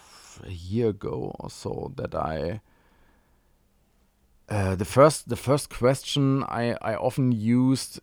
f- a year ago or so that i uh the first the first question i i often used